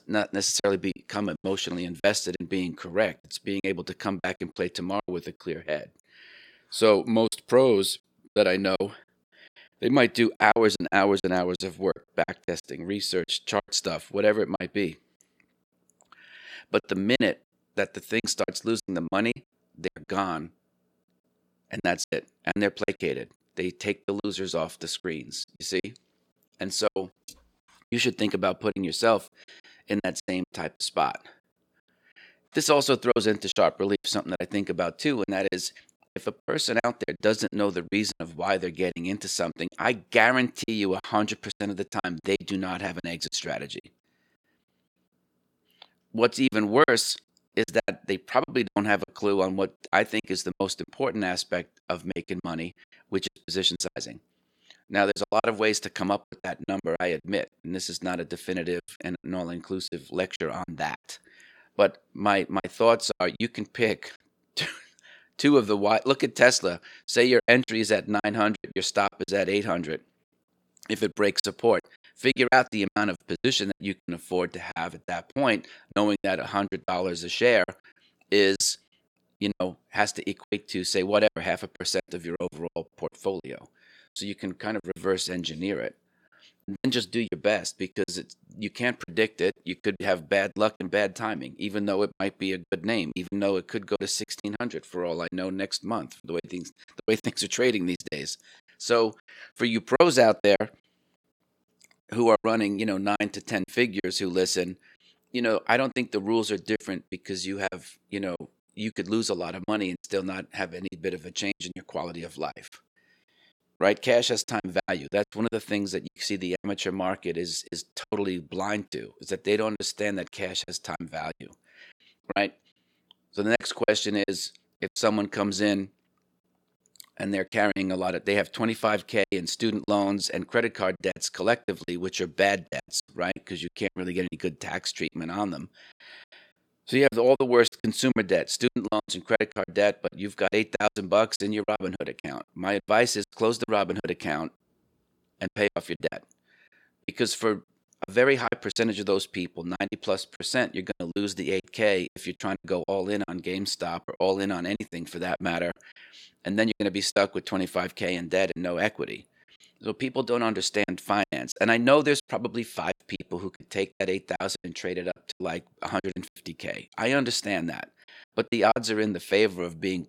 not necessarily become emotionally invested in being correct it's being able to come back and play tomorrow with a clear head so, most pros that I know, they might do hours and hours and hours of work, back testing, research, chart stuff, whatever it might be. But the minute that the thing starts losing the money, they're gone. And that's it. And they're placated. They take the losers off the screens, you see? And so, you should think about putting yourself in that same type of spot. This also throws into sharp relief something that I think about too, and that is, if a person out there doesn't know the reason of why they're getting into something i guarantee you 100% of the time they do not have an exit strategy what's even worse is that they probably don't have a clue on what i think is the most important aspect of making money which is position sizing now there's a lot of ways to come up with that number i admit and this is not a definitive and an all-inclusive lecture on that but my, my thoughts are you can pick two of the white look at tesla say your entry is at 900 your stop is at 800 if it breaks support figure out the amount of position that you can afford to have at that point knowing that 100 dollars a share is you know has to equate to say whatever half a percent of your overall portfolio so you can kind of reverse engineer it then just do your best because it's, you can't predict it you could have bad luck and bad timing even though it might be a good name even though it could go to 1600 for all I know next month for the way things the way things are trading these days so for you pros out there who are running you know 9 to 10 figures who listen you know I don't think the rules are different because you have you know you could lose a lot of money and still not have any bit of a change in your quality of life right cash has time value that's one of the things that you see the amateur market is is totally blind to is that they don't understand that cash has time value right so the next question is if someone comes in and they're carrying a lot of they have 25k in student loans and credit card debts collectively which are bad debts right because you can't really get any good tax treatment on them so you have all the worst consumer debt, student loans and credit card debt, but you've got 8000 bucks in your Robinhood account. My advice is close the Robinhood account and pay off your debt. Because for a very high percentage of those people, 90 plus percent, you're going to lose the 8k if you're trying to go all in on GameStop or all in on anything for that matter. And then you're going to be stuck with 25k in debt and no equity. So people don't understand finance and I know there's probably five people who could take that 8000 and trade it up to like 150k. I understand that. But the odds are in the favor of being